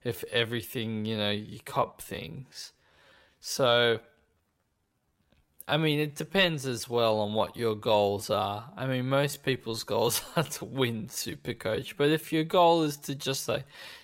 if everything, you know, you cop things. So, I mean, it depends as well on what your goals are. I mean, most people's goals are to win super coach, but if your goal is to just like